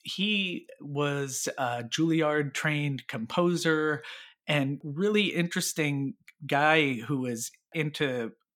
he was a juilliard-trained composer and really interesting guy who was into